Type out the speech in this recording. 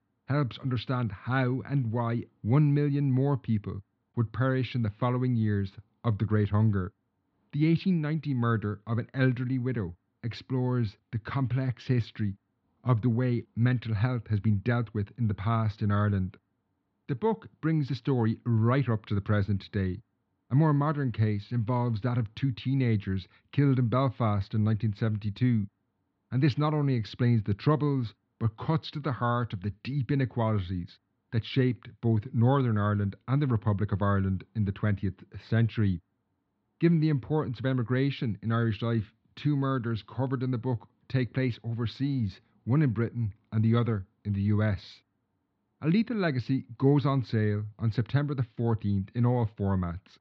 helps understand how and why one million more people would perish in the following years of the great hunger the 1890 murder of an elderly widow explores the complex history of the way mental health has been dealt with in the past in Ireland. The book brings the story right up to the present day. A more modern case involves that of two teenagers killed in Belfast in 1972. And this not only explains the troubles, but cuts to the heart of the deep inequalities that shaped both Northern Ireland and the Republic of Ireland in the 20th century given the importance of emigration in irish life two murders covered in the book take place overseas one in britain and the other in the us a lethal legacy goes on sale on september the 14th in all formats